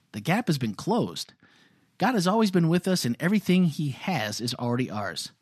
The gap has been closed. God has always been with us, and everything He has is already ours.